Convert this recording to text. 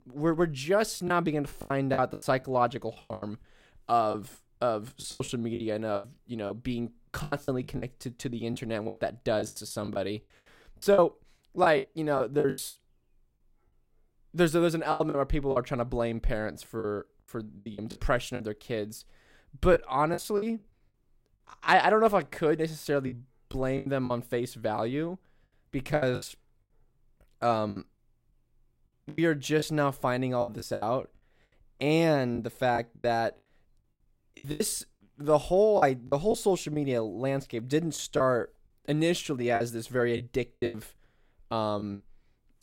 we're we're just now beginning to find out the psychological harm of of social media and of, you know, being constantly connected to the internet and what that does to somebody. So, like, you know, there's there's a, there's an element where people are trying to blame parents for for the um, depression of their kids. But honestly, I I don't know if I could necessarily blame them on face value because um we are just now finding all this out and the fact that this the whole i the whole social media landscape didn't start initially as this very addictive,